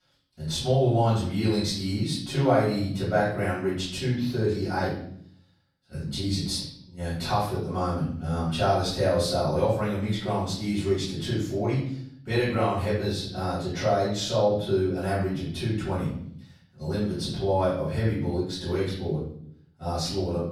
And smaller lines of yearling steers, 280 dollars to background, reached 238. dollars So, geez, it's you know, tough at the moment. Um, Charters Tower sale. The offering of mixed grown steers reached to 240. dollars 40 Better growing heppers uh, to trade sold to an average of 220. And a limited supply of heavy bullocks to export. Uh, slaughter